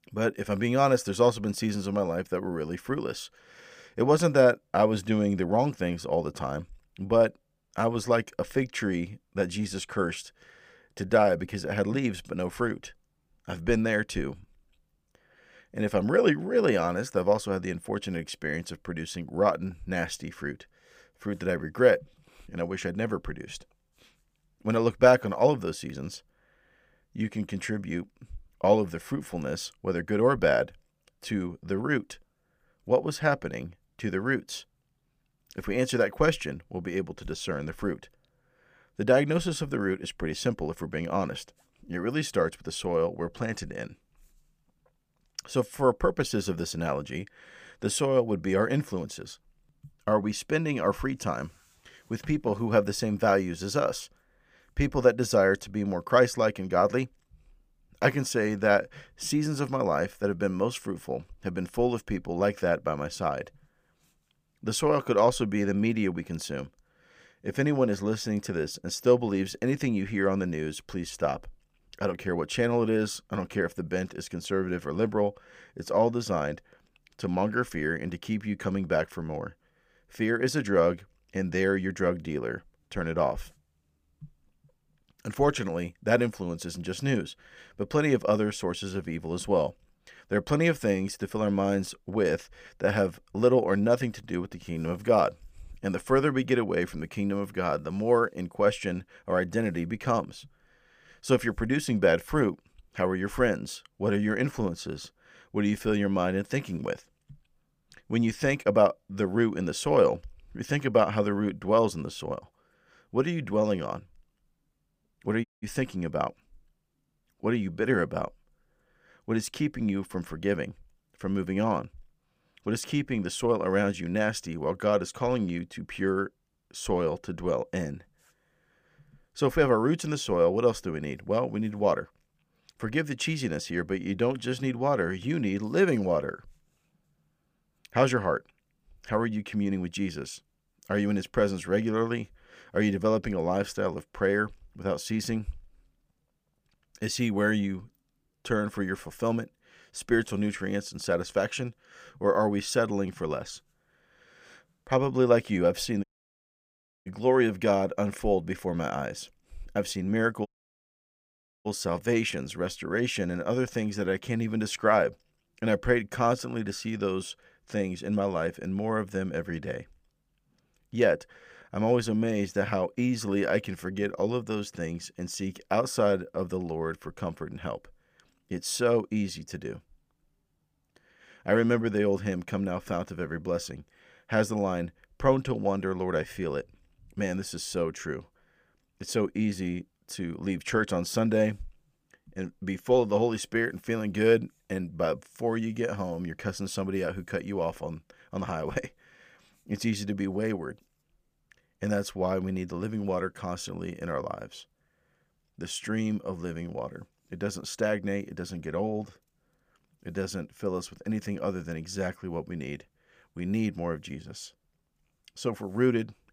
But if I'm being honest, there's also been seasons of my life that were really fruitless. It wasn't that I was doing the wrong things all the time, but I was like a fig tree that Jesus cursed to die because it had leaves but no fruit. I've been there too. And if I'm really, really honest, I've also had the unfortunate experience of producing rotten, nasty fruit fruit that I regret and I wish I'd never produced. When I look back on all of those seasons, you can contribute all of the fruitfulness, whether good or bad, to the root. What was happening to the roots? If we answer that question, we'll be able to discern the fruit. The diagnosis of the root is pretty simple if we're being honest. It really starts with the soil we're planted in. So, for purposes of this analogy, the soil would be our influences. Are we spending our free time with people who have the same values as us, people that desire to be more Christ like and godly? I can say that seasons of my life that have been most fruitful have been full of people like that by my side. The soil could also be the media we consume. If anyone is listening to this and still believes anything you hear on the news, please stop. I don't care what channel it is, I don't care if the bent is conservative or liberal, it's all designed to monger fear and to keep you coming back for more. Fear is a drug, and they're your drug dealer. Turn it off. Unfortunately, that influence isn't just news, but plenty of other sources of evil as well. There are plenty of things to fill our minds with that have little or nothing to do with the kingdom of God. And the further we get away from the kingdom of God, the more in question our identity becomes. So if you're producing bad fruit, how are your friends? What are your influences? What do you fill your mind and thinking with? When you think about the root in the soil, you think about how the root dwells in the soil. What are you dwelling on? What are you thinking about? What are you bitter about? what is keeping you from forgiving from moving on what is keeping the soil around you nasty while god is calling you to pure soil to dwell in so if we have our roots in the soil what else do we need well we need water. forgive the cheesiness here but you don't just need water you need living water how's your heart how are you communing with jesus are you in his presence regularly are you developing a lifestyle of prayer without ceasing is he where you. Turn for your fulfillment, spiritual nutrients, and satisfaction, or are we settling for less? Probably like you, I've seen the glory of God unfold before my eyes. I've seen miracles, salvations, restoration, and other things that I can't even describe. And I prayed constantly to see those things in my life and more of them every day. Yet, I'm always amazed at how easily I can forget all of those things and seek outside of the Lord for comfort and help. It's so easy to do. I remember the old hymn, Come Now, Fount of Every Blessing, has the line, Prone to wonder, Lord, I feel it. Man, this is so true. It's so easy to leave church on Sunday and be full of the Holy Spirit and feeling good, and by before you get home, you're cussing somebody out who cut you off on, on the highway. It's easy to be wayward. And that's why we need the living water constantly in our lives the stream of living water. It doesn't stagnate, it doesn't get old it doesn't fill us with anything other than exactly what we need we need more of jesus so if we're rooted